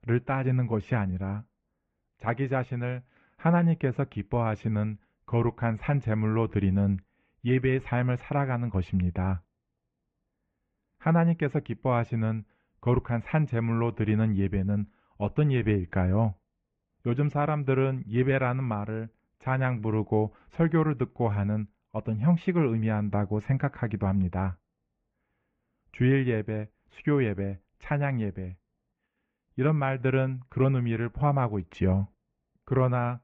따지는 것이 아니라 자기 자신을 하나님께서 기뻐하시는 거룩한 산재물로 드리는 예배의 삶을 살아가는 것입니다. 하나님께서 기뻐하시는 거룩한 산재물로 드리는 예배는 어떤 예배일까요? 요즘 사람들은 예배라는 말을 찬양 부르고 설교를 듣고 하는 어떤 형식을 의미한다고 생각하기도 합니다. 주일 예배, 수교 예배, 찬양 예배. 이런 말들은 그런 의미를 포함하고 있지요. 그러나